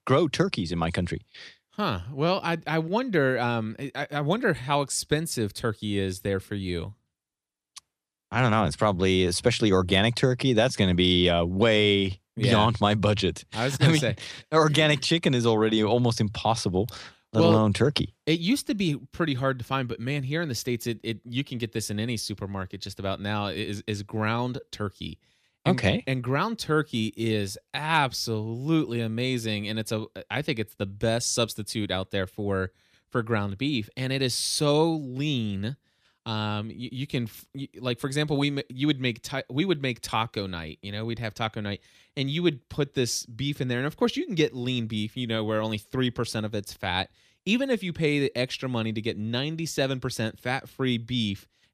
grow turkeys in my country, huh? Well, I, I wonder. Um, I wonder how expensive turkey is there for you. I don't know. It's probably, especially organic turkey. That's going to be uh, way beyond yeah. my budget. I was going to say mean, organic chicken is already almost impossible. Let well, alone turkey. It used to be pretty hard to find but man here in the states it, it you can get this in any supermarket just about now is is ground turkey. And, okay. And ground turkey is absolutely amazing and it's a I think it's the best substitute out there for for ground beef and it is so lean. Um, you, you can, like, for example, we, you would make, ta- we would make taco night, you know, we'd have taco night and you would put this beef in there. And of course you can get lean beef, you know, where only 3% of it's fat. Even if you pay the extra money to get 97% fat free beef